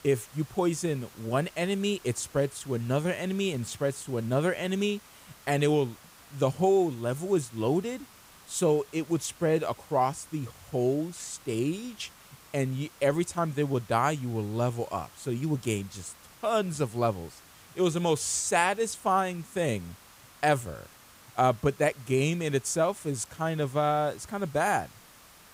if you poison one enemy it spreads to another enemy and spreads to another enemy and it will the whole level is loaded so it would spread across the whole stage and you, every time they will die you will level up so you will gain just tons of levels it was the most satisfying thing ever uh, but that game in itself is kind of uh it's kind of bad